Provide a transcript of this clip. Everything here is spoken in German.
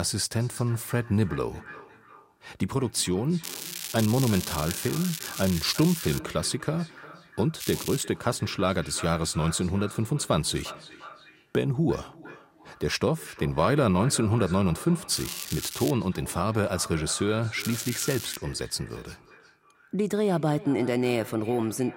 von Fred Niblo. Die Produktion, ein Monumentalfilm, ein Stummfilmklassiker und der größte Kassenschlager des Jahres 1925, Ben-Hur, der Stoff, den Weiler 1959 mit Ton und in Farbe als Regisseur schließlich selbst umsetzen würde. Die Dreharbeiten in der Nähe von Rom sind